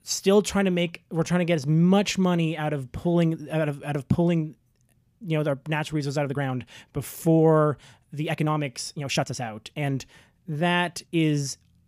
still trying to make we're trying to get as much money out of pulling out of out of pulling. You know their natural resources out of the ground before the economics you know shuts us out. and that is